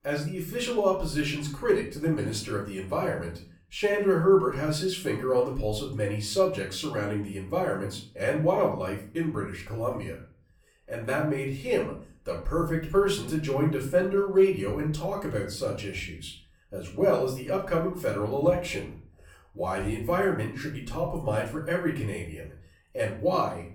as the official opposition's critic to the minister of the environment chandra herbert has his finger on the pulse of many subjects surrounding the environments and wildlife in british columbia and that made him the perfect person to join defender radio and talk about such issues as well as the upcoming federal election why the environment should be top of mind for every canadian and why